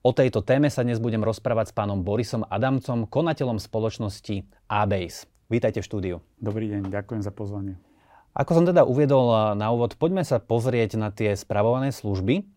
O tejto téme sa dnes budem rozprávať s pánom Borisom Adamcom, konateľom spoločnosti ABASE. Vítajte v štúdiu. Dobrý deň, ďakujem za pozvanie. Ako som teda uviedol na úvod, poďme sa pozrieť na tie spravované služby